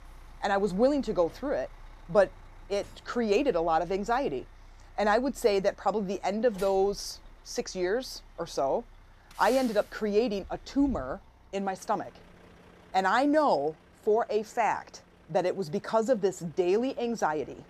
and i was willing to go through it but it created a lot of anxiety and i would say that probably the end of those 6 years or so i ended up creating a tumor in my stomach and i know for a fact that it was because of this daily anxiety